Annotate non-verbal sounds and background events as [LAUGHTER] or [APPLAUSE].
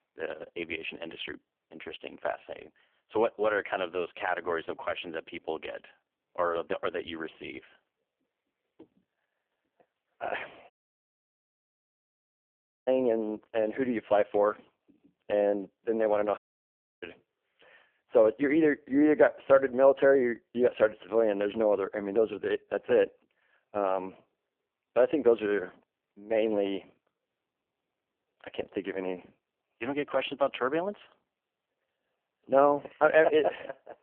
the aviation industry interesting fascinating so what, what are kind of those categories of questions that people get or, the, or that you receive flying and, and who do you fly for. and then they want to know how started. So you're either you either got started military or you got started civilian. there's no other I mean those are the, that's it. Um, but I think those are mainly, I can't think of any. you don't get questions about turbulence? No, I, I, [LAUGHS] it,